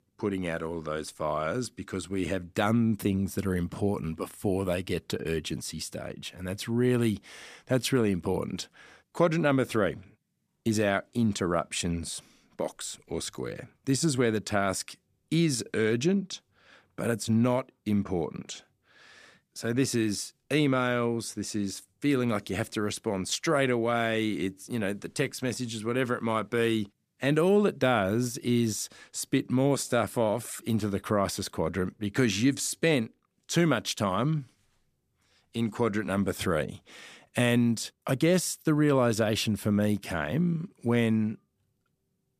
Putting out all of those fires because we have done things that are important before they get to urgency stage, and that's really, that's really important. Quadrant number three is our interruptions box or square. This is where the task is urgent, but it's not important. So this is emails. This is feeling like you have to respond straight away. It's you know the text messages, whatever it might be and all it does is spit more stuff off into the crisis quadrant because you've spent too much time in quadrant number 3 and i guess the realization for me came when